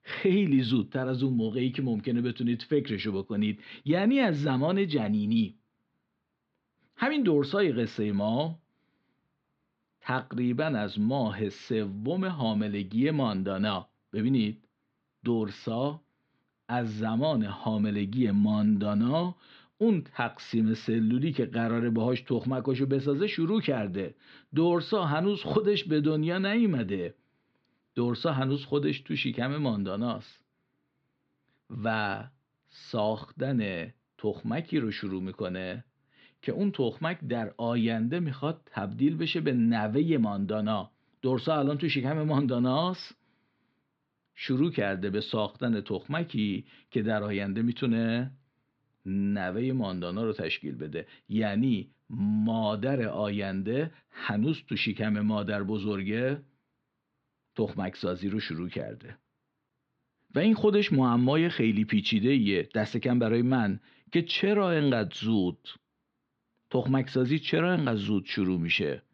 خیلی زودتر از اون موقعی که ممکنه بتونید فکرشو بکنید یعنی از زمان جنینی همین درس قصه ما تقریبا از ماه سوم سو حاملگی ماندانا ببینید دورسا از زمان حاملگی ماندانا اون تقسیم سلولی که قراره باهاش تخمکاشو بسازه شروع کرده درسا هنوز خودش به دنیا نیمده درسا هنوز خودش تو شکم مانداناست و ساختن تخمکی رو شروع میکنه که اون تخمک در آینده میخواد تبدیل بشه به نوه ماندانا درسا الان تو شکم مانداناس شروع کرده به ساختن تخمکی که در آینده میتونه نوه ماندانا رو تشکیل بده یعنی مادر آینده هنوز تو شکم مادر بزرگه تخمک سازی رو شروع کرده و این خودش معمای خیلی پیچیده ایه دست کم برای من که چرا اینقدر زود تخمک سازی چرا اینقدر زود شروع میشه؟